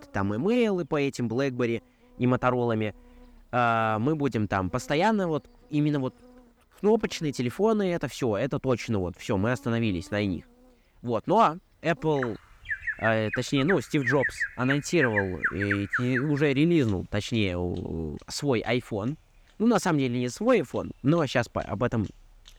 там имейлы по этим BlackBerry и моторолами. Мы будем там постоянно вот именно вот кнопочные телефоны. Это все, это точно вот все. Мы остановились на них. Вот, ну а Apple точнее, ну, Стив Джобс анонсировал и уже релизнул, точнее, свой iPhone, ну на самом деле не свой iPhone, но сейчас по об этом